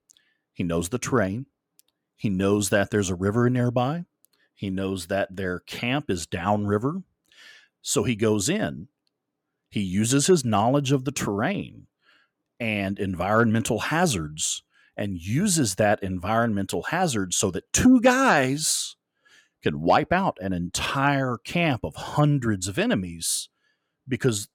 He knows the terrain, he knows that there's a river nearby, he knows that their camp is downriver. So he goes in. He uses his knowledge of the terrain and environmental hazards and uses that environmental hazard so that two guys can wipe out an entire camp of hundreds of enemies because